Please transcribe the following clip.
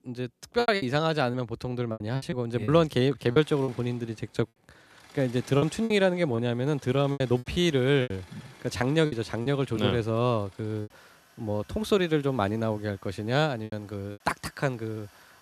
이제 특별하게 이상하지 않으면 보통들 많이 하시고 이제 네. 물론 개, 개별적으로 본인들이 직접 그러니까 이제 드럼 튜닝이라는 게 뭐냐면은 드럼의 높이를 그러니까 장력이죠, 장력을 조절해서 네. 그뭐 통소리를 좀 많이 나오게 할 것이냐 아니면 그 딱딱한 그